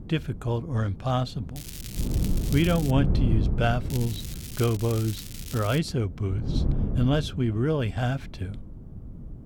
difficult or impossible. We don't want to use baffles, gobos, or ISO booths unless we really have to.